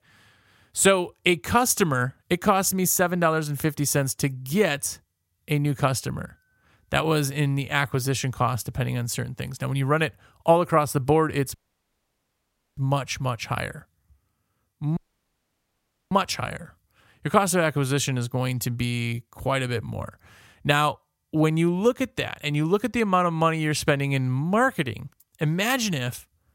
So, a customer, it cost me $7.50 to get a new customer. That was in the acquisition cost, depending on certain things. Now, when you run it all across the board, it's much, much higher. Much higher. Your cost of acquisition is going to be quite a bit more. Now, when you look at that and you look at the amount of money you're spending in marketing, imagine if.